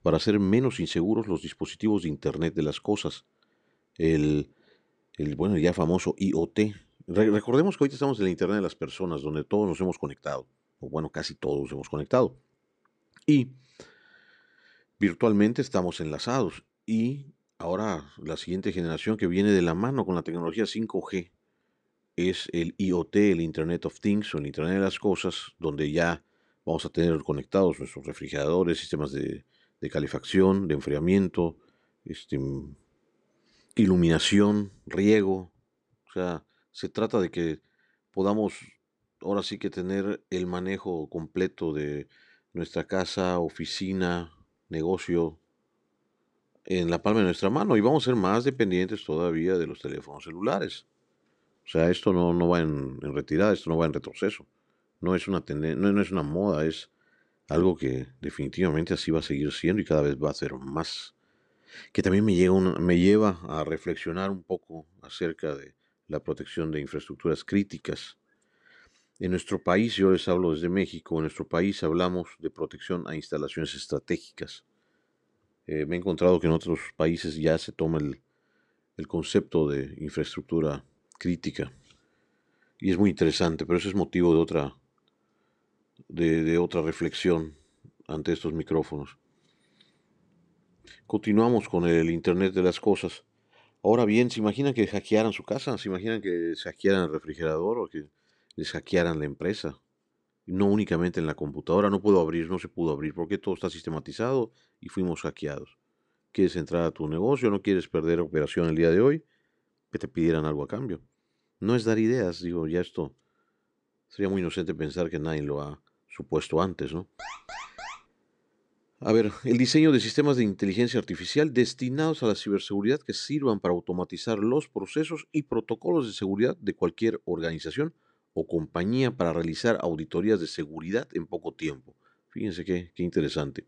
para hacer menos inseguros los dispositivos de internet de las cosas. El el, bueno, el ya famoso IoT. Re- recordemos que hoy estamos en el Internet de las Personas, donde todos nos hemos conectado. O, bueno, casi todos hemos conectado. Y, virtualmente, estamos enlazados. Y ahora, la siguiente generación que viene de la mano con la tecnología 5G es el IoT, el Internet of Things, o el Internet de las Cosas, donde ya vamos a tener conectados nuestros refrigeradores, sistemas de, de calefacción, de enfriamiento, este iluminación riego o sea se trata de que podamos ahora sí que tener el manejo completo de nuestra casa oficina negocio en la palma de nuestra mano y vamos a ser más dependientes todavía de los teléfonos celulares o sea esto no, no va en, en retirada esto no va en retroceso no es una tenden- no, no es una moda es algo que definitivamente así va a seguir siendo y cada vez va a ser más que también me lleva, un, me lleva a reflexionar un poco acerca de la protección de infraestructuras críticas. En nuestro país, yo les hablo desde México, en nuestro país hablamos de protección a instalaciones estratégicas. Eh, me he encontrado que en otros países ya se toma el, el concepto de infraestructura crítica. Y es muy interesante, pero ese es motivo de otra, de, de otra reflexión ante estos micrófonos. Continuamos con el Internet de las cosas. Ahora bien, se imaginan que hackearan su casa, se imaginan que hackearan el refrigerador o que les hackearan la empresa. No únicamente en la computadora. No pudo abrir, no se pudo abrir, porque todo está sistematizado y fuimos hackeados. ¿Quieres entrar a tu negocio? ¿No quieres perder operación el día de hoy? Que te pidieran algo a cambio. No es dar ideas, digo, ya esto sería muy inocente pensar que nadie lo ha supuesto antes, ¿no? A ver, el diseño de sistemas de inteligencia artificial destinados a la ciberseguridad que sirvan para automatizar los procesos y protocolos de seguridad de cualquier organización o compañía para realizar auditorías de seguridad en poco tiempo. Fíjense qué, qué interesante.